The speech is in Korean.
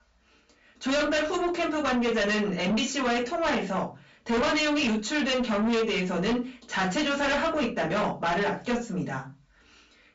조영달 후보 캠프 관계자는 MBC와의 통화에서 대화 내용이 유출된 경위에 대해서는 자체 조사를 하고 있다며 말을 아꼈습니다.